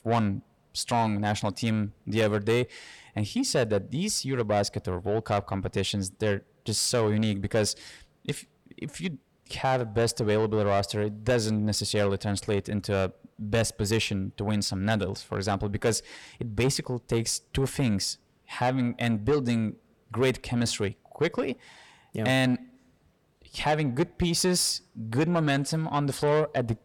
one strong national team the other day, and he said that these EuroBasket or World Cup competitions—they're just so unique because if if you have a best available roster it doesn't necessarily translate into a best position to win some medals for example because it basically takes two things having and building great chemistry quickly yeah. and having good pieces good momentum on the floor at the